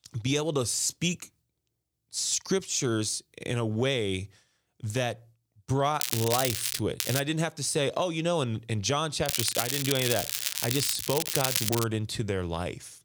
be able to speak scriptures in a way that brought life to it. And I didn't have to say, oh, you know, in, in John chapter, I didn't do any of that. I just spoke God's word into their life